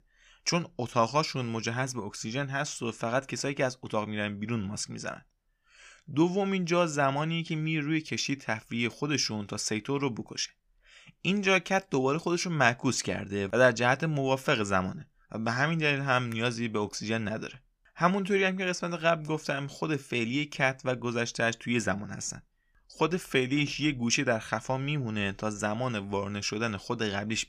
چون اتاقهاشون مجهز به اکسیژن هست و فقط کسایی که از اتاق میرن بیرون ماسک میزنن دوم اینجا زمانی که می روی کشتی تفریحی خودشون تا سیتور رو بکشه اینجا کت دوباره خودش رو کرده و در جهت موافق زمانه و به همین دلیل هم نیازی به اکسیژن نداره همونطوری هم که قسمت قبل گفتم خود فعلی کت و گذشتهش توی زمان هستن خود فعلیش یه گوشه در خفا میمونه تا زمان وارنه شدن خود قبلیش